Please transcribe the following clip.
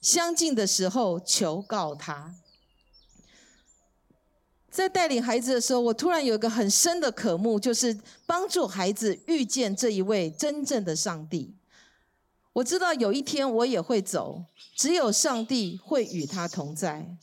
相近的时候求告他。在带领孩子的时候，我突然有一个很深的渴慕，就是帮助孩子遇见这一位真正的上帝。我知道有一天我也会走，只有上帝会与他同在